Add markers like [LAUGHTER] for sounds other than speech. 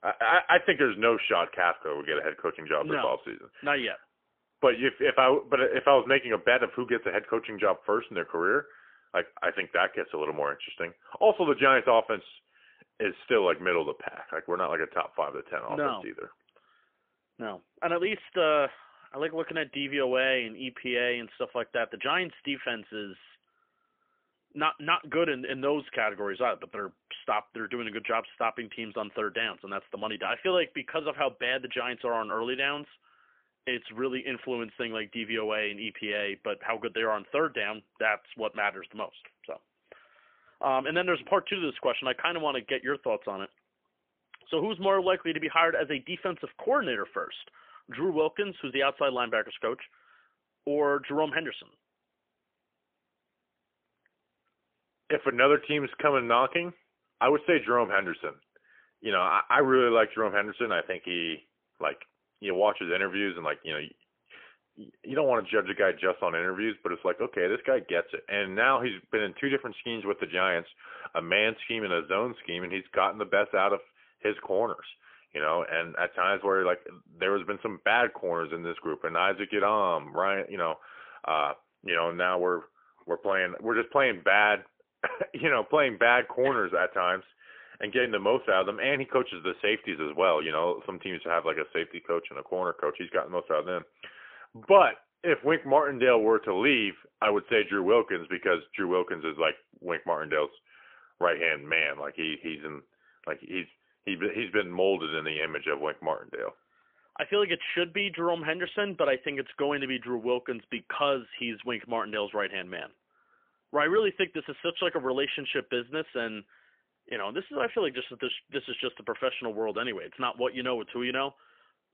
I, I, I think there's no shot Kafka would get a head coaching job this no, offseason. Not yet. But if if I but if I was making a bet of who gets a head coaching job first in their career, like I think that gets a little more interesting. Also the Giants offense is still like middle of the pack like we're not like a top five to ten offense no. either no and at least uh i like looking at dvoa and epa and stuff like that the giants defense is not not good in in those categories either but they're stop they're doing a good job stopping teams on third downs and that's the money down. i feel like because of how bad the giants are on early downs it's really influencing like dvoa and epa but how good they are on third down that's what matters the most so um, and then there's a part two to this question. I kind of want to get your thoughts on it. So who's more likely to be hired as a defensive coordinator first? Drew Wilkins, who's the outside linebacker's coach, or Jerome Henderson? If another team's coming knocking, I would say Jerome Henderson. You know, I, I really like Jerome Henderson. I think he, like, you know, watches interviews and, like, you know, you don't want to judge a guy just on interviews, but it's like, okay, this guy gets it. And now he's been in two different schemes with the Giants—a man scheme and a zone scheme—and he's gotten the best out of his corners, you know. And at times where like there has been some bad corners in this group, and Isaac Yadam, Ryan, you know, uh, you know, now we're we're playing, we're just playing bad, [LAUGHS] you know, playing bad corners at times, and getting the most out of them. And he coaches the safeties as well, you know. Some teams have like a safety coach and a corner coach. He's gotten the most out of them. But if Wink Martindale were to leave, I would say Drew Wilkins because Drew Wilkins is like Wink Martindale's right hand man. Like he he's in like he's he has been molded in the image of Wink Martindale. I feel like it should be Jerome Henderson, but I think it's going to be Drew Wilkins because he's Wink Martindale's right hand man. Where I really think this is such like a relationship business, and you know, this is I feel like just this this is just a professional world anyway. It's not what you know; it's who you know.